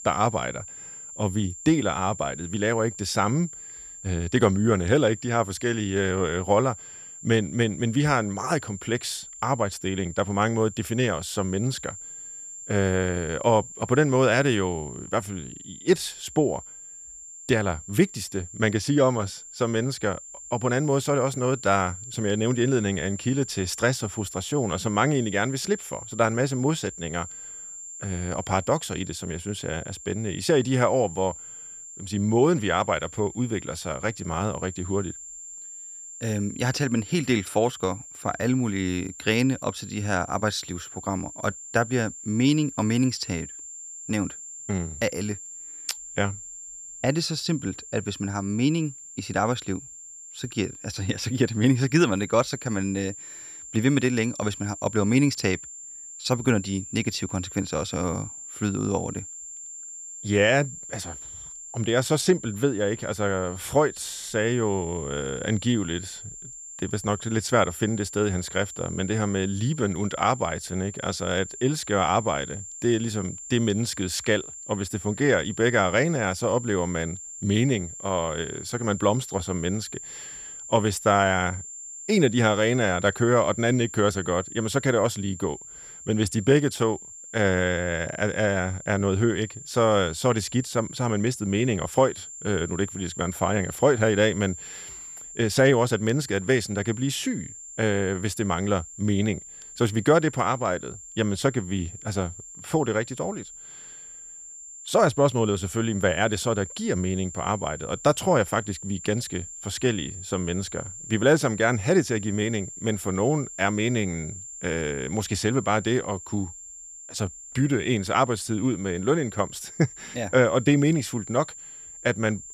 der arbejder og vi deler arbejdet. Vi laver ikke det samme. Det gør myrerne heller ikke. De har forskellige roller. Men, men, men, vi har en meget kompleks arbejdsdeling, der på mange måder definerer os som mennesker. Og, og på den måde er det jo i hvert fald i et spor det aller vigtigste, man kan sige om os som mennesker. Og på en anden måde, så er det også noget, der, som jeg nævnte i indledningen, er en kilde til stress og frustration, og som mange egentlig gerne vil slippe for. Så der er en masse modsætninger og paradoxer i det, som jeg synes er spændende. Især i de her år, hvor måden, vi arbejder på, udvikler sig rigtig meget og rigtig hurtigt. Jeg har talt med en hel del forskere fra alle mulige grene op til de her arbejdslivsprogrammer, og der bliver mening og meningstab nævnt mm. af alle. Ja. Er det så simpelt, at hvis man har mening i sit arbejdsliv, så giver, altså, ja, så giver det mening, så gider man det godt, så kan man øh, blive ved med det længe, og hvis man har, oplever meningstab, så begynder de negative konsekvenser også at flyde ud over det. Ja, altså. Om det er så simpelt, ved jeg ikke. Altså, Freud sagde jo øh, angiveligt. Det er vist nok lidt svært at finde det sted i hans skrifter, men det her med Leben und Arbeiten, ikke? altså at elske og arbejde, det er ligesom det, mennesket skal. Og hvis det fungerer i begge arenaer, så oplever man mening, og øh, så kan man blomstre som menneske. Og hvis der er. En af de her arenaer, der kører, og den anden ikke kører så godt, jamen så kan det også lige gå. Men hvis de begge to øh, er, er noget hø, ikke? Så, så er det skidt, så, så har man mistet mening og frøjt. Øh, nu er det ikke, fordi det skal være en fejring af frøjt her i dag, men øh, sagde jo også, at mennesket er et væsen, der kan blive syg, øh, hvis det mangler mening. Så hvis vi gør det på arbejdet, jamen så kan vi altså, få det rigtig dårligt. Så er spørgsmålet selvfølgelig, hvad er det så, der giver mening på arbejdet? Og der tror jeg faktisk, at vi er ganske forskellige som mennesker. Vi vil alle sammen gerne have det til at give mening, men for nogen er meningen øh, måske selve bare det at kunne altså, bytte ens arbejdstid ud med en lønindkomst. ja. Og det er meningsfuldt nok, at man